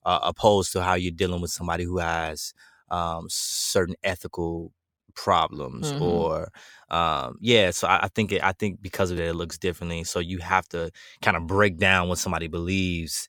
opposed to how you're dealing with somebody who has um, certain ethical problems mm-hmm. or um yeah so i, I think it, i think because of that, it, it looks differently so you have to kind of break down what somebody believes